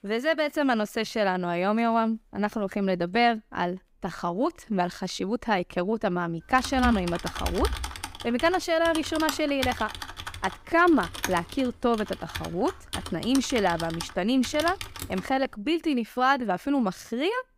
וזה בעצם הנושא שלנו היום, יורם. אנחנו הולכים לדבר על תחרות ועל חשיבות ההיכרות המעמיקה שלנו עם התחרות. ומכאן השאלה הראשונה שלי אליך. עד כמה להכיר טוב את התחרות, התנאים שלה והמשתנים שלה, הם חלק בלתי נפרד ואפילו מכריע